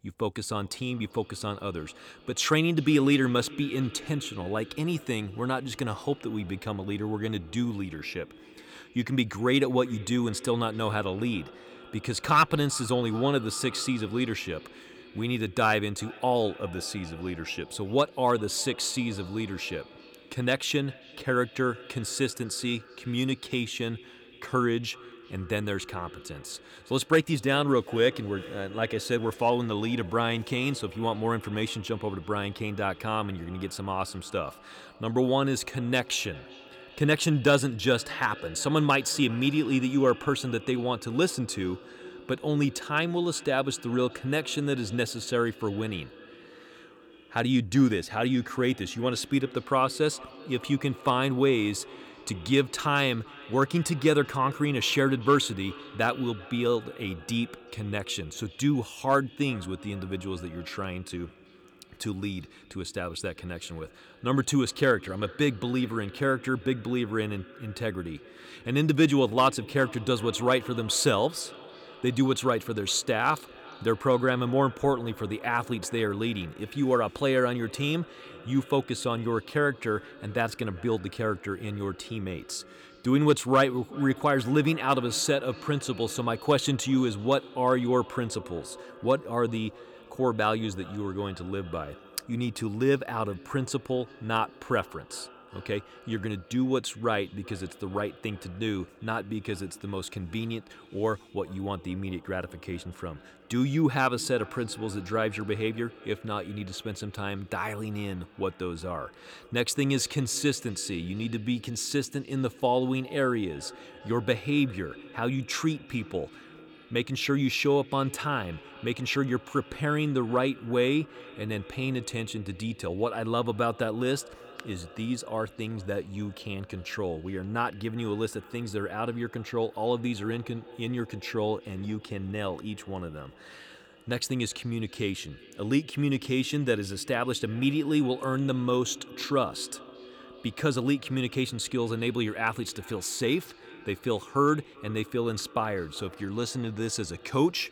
you focus on team you focus on others but training to be a leader must be intentional like anything we're not just going to hope that we become a leader we're going to do leadership you can be great at what you do and still not know how to lead because competence is only one of the six c's of leadership we need to dive into all of the c's of leadership so what are the six c's of leadership connection character consistency communication courage and then there's competence so let's break these down real quick and we're uh, like i said we're following the lead of brian kane so if you want more information jump over to briankane.com and you're going to get some awesome stuff number one is connection connection doesn't just happen someone might see immediately that you are a person that they want to listen to but only time will establish the real connection that is necessary for winning. How do you do this? How do you create this? You want to speed up the process? If you can find ways to give time working together, conquering a shared adversity, that will build a deep connection. So do hard things with the individuals that you're trying to, to lead to establish that connection with. Number two is character. I'm a big believer in character, big believer in, in- integrity. An individual with lots of character does what's right for themselves. They do what's right for their staff, their program, and more importantly, for the athletes they are leading. If you are a player on your team, you focus on your character, and that's going to build the character in your teammates. Doing what's right requires living out of a set of principles. So, my question to you is what are your principles? What are the core values that you are going to live by? You need to live out of principle, not preference. Okay, you're gonna do what's right because it's the right thing to do, not because it's the most convenient or what you want the immediate gratification from. Do you have a set of principles that drives your behavior? If not, you need to spend some time dialing in what those are. Next thing is consistency. You need to be consistent in the following areas your behavior, how you treat people, making sure you show up on time, making sure you're preparing the right way, and then paying attention to detail. What I love about that list. Is these are things that you can control. We are not giving you a list of things that are out of your control. All of these are in, con- in your control and you can nail each one of them. Next thing is communication. Elite communication that is established immediately will earn the most trust. Because elite communication skills enable your athletes to feel safe, they feel heard, and they feel inspired. So if you're listening to this as a coach,